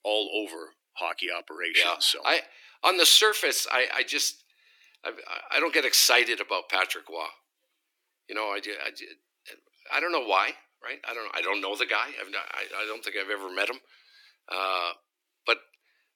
all over hockey operations. Yeah, so. I, on the surface, I, I just – I, I don't get excited about Patrick Waugh. you know. I, I, I don't know why, right? I don't know, I don't know the guy. I've not, I, I don't think I've ever met him, uh, but